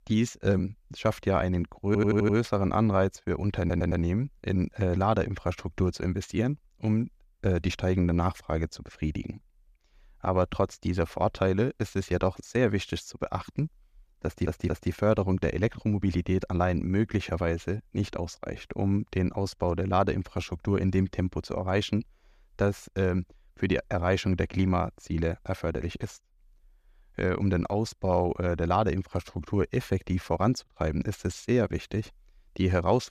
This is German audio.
Dies ähm, schafft ja einen größeren Anreiz für Unternehmen, in äh, Ladeinfrastruktur zu investieren, um äh, die steigende Nachfrage zu befriedigen. Aber trotz dieser Vorteile ist es jedoch sehr wichtig zu beachten, dass die Förderung der Elektromobilität allein möglicherweise nicht ausreicht, um den Ausbau der Ladeinfrastruktur in dem Tempo zu erreichen, dass ähm, für die Erreichung der Klimaziele erforderlich ist. Um den Ausbau der Ladeinfrastruktur effektiv voranzutreiben, ist es sehr wichtig, die